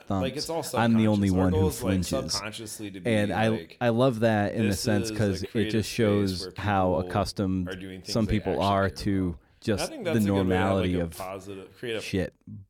thumps, I'm the only one who flinches. And I, I love that in a sense because it just shows how accustomed some people are to just the normality of. Shit!